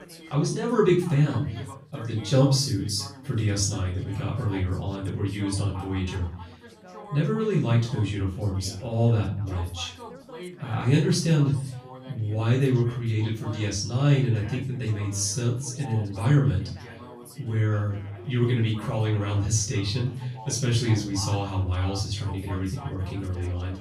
I was never a big fan of the jumpsuits for DS9 that we got earlier on that were used on Voyager. Never really liked those uniforms all that much. I understand why they were created for DS9 and I think that they made sense in an environment where you were going to be crawling around this station especially as we saw how Miles is trying to get everything working early on